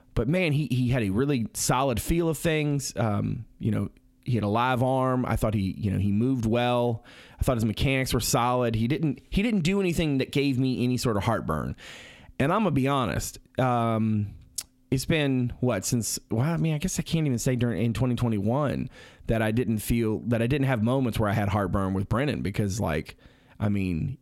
but man, he he had a really solid feel of things. Um, you know, he had a live arm. I thought he, you know, he moved well. I thought his mechanics were solid. He didn't he didn't do anything that gave me any sort of heartburn. And I'm gonna be honest. Um, it's been what since? Well, I mean, I guess I can't even say during in 2021 that I didn't feel that I didn't have moments where I had heartburn with Brennan because, like, I mean,